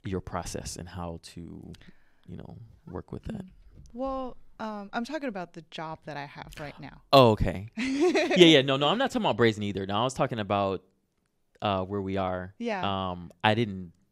your process and how to you know, work with that. Well, um I'm talking about the job that I have right now. Oh, okay. Yeah, yeah, no, no, I'm not talking about Brazen either. No, I was talking about uh where we are. Yeah. Um I didn't